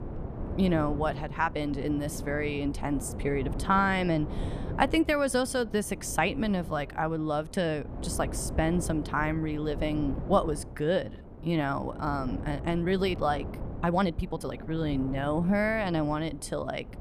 you know what had happened in this very intense period of time and i think there was also this excitement of like i would love to just like spend some time reliving what was good you know um and really like i wanted people to like really know her and i wanted to like